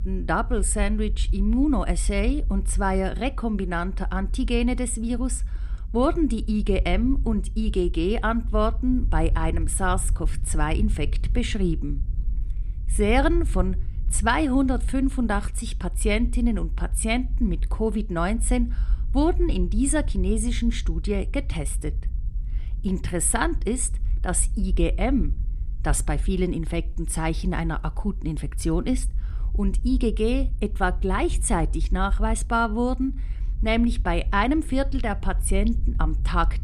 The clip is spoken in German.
Double Sandwich Immunoassay und zweier rekombinanter Antigene des Virus wurden die IgM und IgG Antworten bei einem SARS-CoV-2 Infekt beschrieben. Seren von 285 Patientinnen und Patienten mit Covid-19 wurden in dieser chinesischen Studie getestet. Interessant ist, dass IgM, das bei vielen Infekten Zeichen einer akuten Infektion ist, und IgG etwa gleichzeitig nachweisbar wurden, nämlich bei einem Viertel der Patienten am Tag